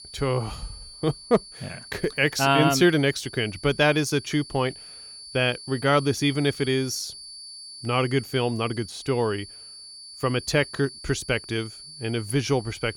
Two, two, uh, yeah. ex- um, insert an extra cringe. But that is a true point that regardless, even if it is not a good film, not a good story, from a tech perspective, in a visual